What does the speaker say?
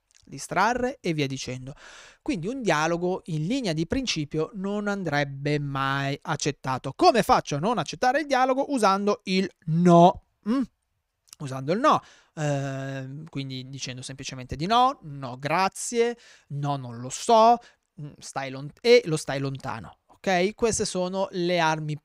distrarre e via dicendo. Quindi un dialogo in linea di principio non andrebbe mai accettato. Come faccio a non accettare il dialogo usando il no? Mm. Usando il no. Ehm, quindi dicendo semplicemente di no, no grazie, no non lo so, stai lont- e lo stai lontano. Okay, queste sono le armi